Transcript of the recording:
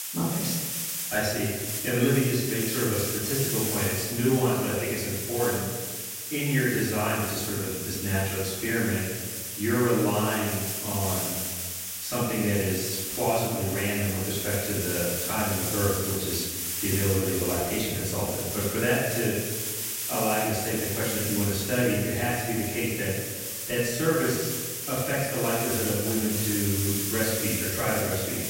mothers. I see. And let me just make sort of a statistical point. It's nuanced, but I think it's important. In your design, which is sort of a, this natural experiment, you're relying on something that is plausibly random with respect to the timing of birth, which is the availability of a lactation consultant. But for that to allow you to study the question that you want to study, it has to be the case that that service. Affects the likelihood of women to breastfeed or try to breastfeed.